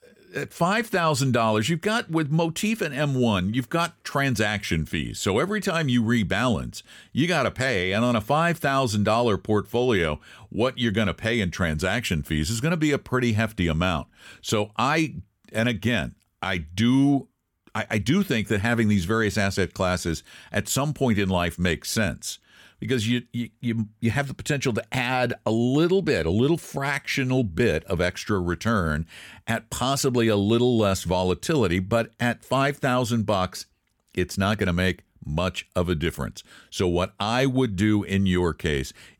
at five thousand dollars, you've got with Motif and M one, you've got transaction fees. So every time you rebalance, you got to pay. And on a five thousand dollar portfolio, what you're going to pay in transaction fees is going to be a pretty hefty amount. So I, and again, I do, I, I do think that having these various asset classes at some point in life makes sense. Because you you you have the potential to add a little bit, a little fractional bit of extra return, at possibly a little less volatility, but at five thousand bucks, it's not going to make much of a difference. So what I would do in your case